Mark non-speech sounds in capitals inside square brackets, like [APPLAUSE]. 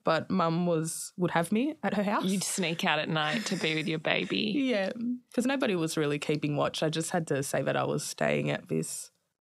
But mum was would have me at her house. You'd sneak out at night to be with your baby. [LAUGHS] yeah because nobody was really keeping watch i just had to say that i was staying at this